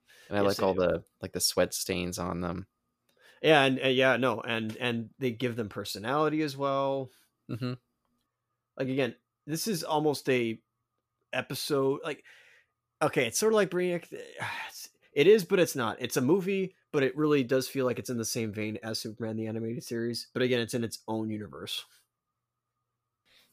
And I yes, like all do. the like the sweat stains on them. Yeah, and uh, yeah, no, and and they give them personality as well. Mm-hmm. Like again, this is almost a episode. Like okay, it's sort of like bringing... It is, but it's not. It's a movie, but it really does feel like it's in the same vein as Superman the Animated Series. But again, it's in its own universe.